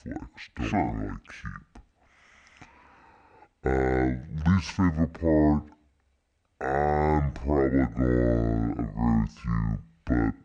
don't sure. really keep. Uh Least favorite part, I'm probably going to agree with you, but